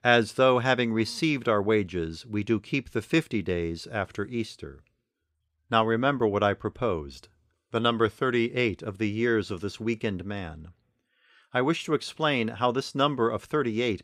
as though having received our wages we do keep the 50 days after easter. now remember what i proposed, the number 38 of the years of this weakened man. I wish to explain how this number of 38